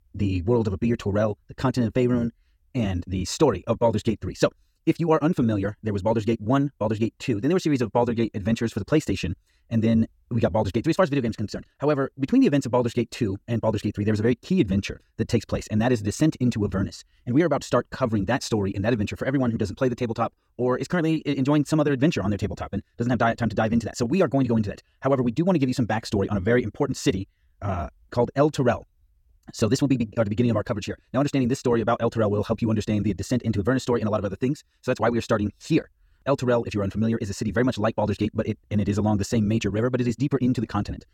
the world of a beer torrell the continent of Faerun, and the story of Baldur's Gate 3. So, if you are unfamiliar, there was Baldur's Gate 1, Baldur's Gate 2, then there were a series of Baldur's Gate adventures for the PlayStation, and then we got Baldur's Gate 3 as far as video games concerned. However, between the events of Baldur's Gate 2 and Baldur's Gate 3, there is a very key adventure that takes place, and that is Descent into Avernus. And we are about to start covering that story and that adventure for everyone who doesn't play the tabletop or is currently enjoying some other adventure on their tabletop and doesn't have time to dive into that. So we are going to go into that. However, we do want to give you some backstory on a very important city uh, called El Terrell. So this will be, be- or the beginning of our coverage here. Now understanding this story about El Torrell will help you understand the descent into Avernus story and a lot of other things. So that's why we are starting here. El Torrell, if you are unfamiliar, is a city very much like Baldur's Gate, but it and it is along the same major river, but it is deeper into the continent.